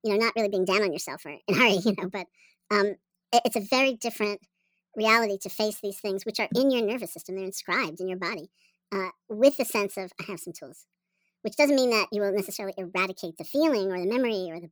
you know, not really being down on yourself or in a hurry, you know, but um, it, it's a very different reality to face these things, which are in your nervous system. They're inscribed in your body uh, with the sense of "I have some tools," which doesn't mean that you will necessarily eradicate the feeling or the memory or the